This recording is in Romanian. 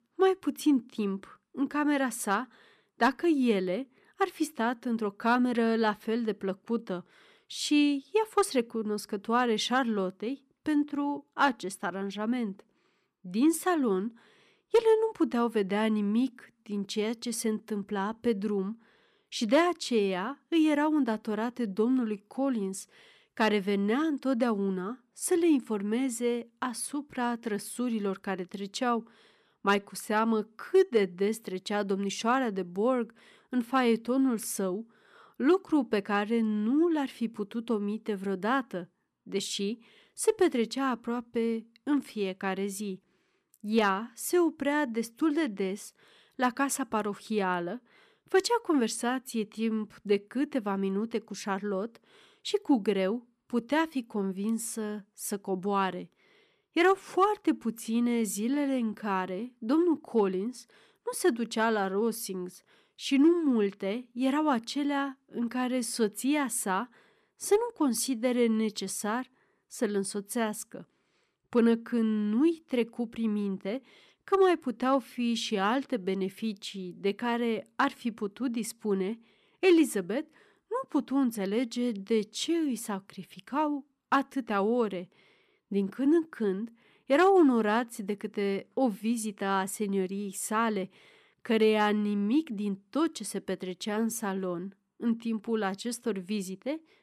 mai puțin timp în camera sa dacă ele ar fi stat într-o cameră la fel de plăcută și i-a fost recunoscătoare Charlottei pentru acest aranjament. Din salon, ele nu puteau vedea nimic din ceea ce se întâmpla pe drum și de aceea îi erau îndatorate domnului Collins, care venea întotdeauna să le informeze asupra trăsurilor care treceau, mai cu seamă, cât de des trecea domnișoara de Borg în faetonul său, lucru pe care nu l-ar fi putut omite vreodată, deși se petrecea aproape în fiecare zi. Ea se oprea destul de des la casa parohială, făcea conversație timp de câteva minute cu Charlotte, și cu greu putea fi convinsă să coboare. Erau foarte puține zilele în care domnul Collins nu se ducea la Rossings și nu multe erau acelea în care soția sa să nu considere necesar să-l însoțească, până când nu-i trecu prin minte că mai puteau fi și alte beneficii de care ar fi putut dispune, Elizabeth nu putu înțelege de ce îi sacrificau atâtea ore, din când în când, erau onorați de câte o vizită a seniorii sale, căreia nimic din tot ce se petrecea în salon, în timpul acestor vizite,